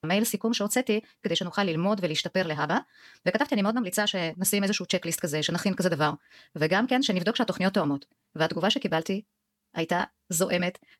סיכום שהוצאתי כדי שנוכל ללמוד ולהשתפר להבא וכתבתי אני מאוד ממליצה שנשים איזשהו צ'קליסט כזה שנכין כזה דבר וגם כן שנבדוק שהתוכניות תואמות והתגובה שקיבלתי הייתה זועמת